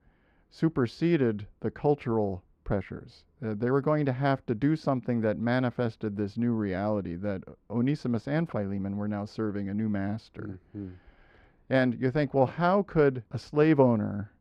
superseded the cultural pressures. Uh, they were going to have to do something that manifested this new reality that Onesimus and Philemon were now serving a new master. Mm-hmm. And you think, well, how could a slave owner